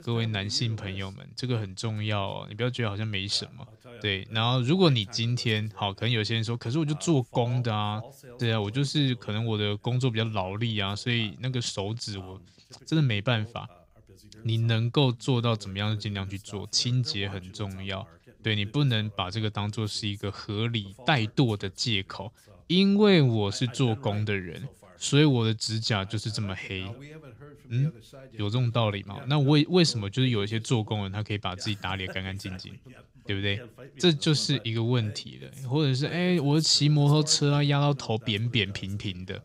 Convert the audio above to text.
各位男性朋友们，这个很重要哦。你不要觉得好像没什么。对，然后如果你今天好，可能有些人说，可是我就做工的啊。对啊，我就是可能我的工作比较劳力啊，所以那个手指我真的没办法。你能够做到怎么样就尽量去做，清洁很重要。对你不能把这个当做是一个合理怠惰的借口，因为我是做工的人，所以我的指甲就是这么黑。嗯，有这种道理吗？那为为什么就是有一些做工人他可以把自己打理的干干净净，对不对？这就是一个问题了，或者是哎、欸，我骑摩托车啊，压到头扁扁平平的